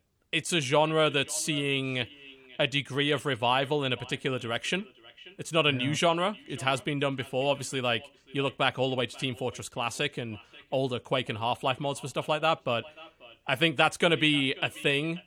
it's a genre that's seeing a degree of revival in a particular direction it's not a yeah. new genre it has been done before obviously like you look back all the way to team fortress classic and older quake and half-life mods for stuff like that but i think that's going to be a thing